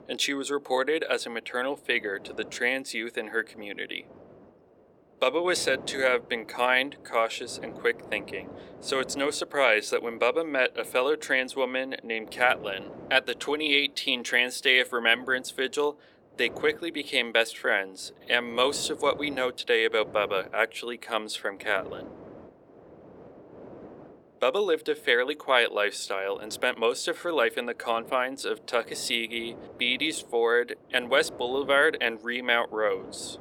and she was reported as a maternal figure to the trans youth in her community. Bubba was said to have been kind, cautious, and quick thinking, so it's no surprise that when Bubba met a fellow trans woman named Catelyn at the 2018 Trans Day of Remembrance vigil, they quickly became best friends, and most of what we know today about Bubba actually comes from Catlin. Bubba lived a fairly quiet lifestyle and spent most of her life in the confines of Tuckasegee, Beatties Ford, and West Boulevard and ReMount Roads.